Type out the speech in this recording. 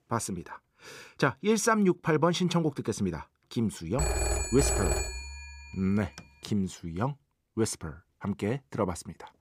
자, 1368번 신청곡 듣겠습니다. 김수영, Whisper. 네. 김수영, whisper. 함께 들어봤습니다.